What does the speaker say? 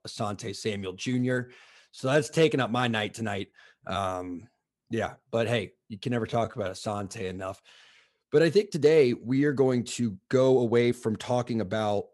asante samuel junior so that's taking up my night tonight um, yeah but hey you can never talk about asante enough but i think today we are going to go away from talking about